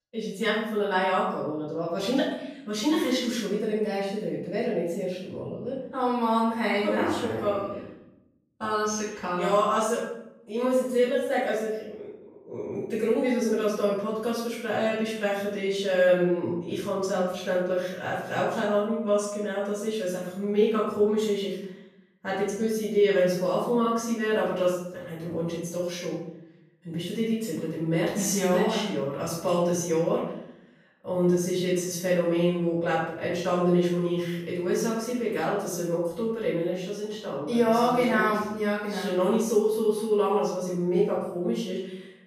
Ist jetzt hier einfach von allein angegangen. Wahrscheinlich, wahrscheinlich hast du schon wieder einen Geist dort. Das wäre doch nicht das erste Mal, oder? Oh, Mann. Hey, nein. Das ist okay. schon okay. gar ja, also ich muss jetzt ehrlich sagen, also ich, der Grund, wieso wir das hier da im Podcast verspre- äh, besprechen, ist, ähm, ich habe selbstverständlich einfach auch keine Ahnung, was genau das ist. Weil es einfach mega komisch ist. Ich hatte gewisse Idee, wenn es von Anfang an wäre, aber das, hey, du wohnst jetzt doch schon. Wann bist du dort einzugelt? Im März ein Jahr. letztes Jahr, also baldes Jahr. Und es ist jetzt ein Phänomen, das, glaub, entstanden ist, als ich in den USA bin, gell? Also im Oktober innen ist das entstanden. Ja, also das genau. Nicht, ja, genau. Das ist noch nicht so, so, so lange. Also was mega komisch ist.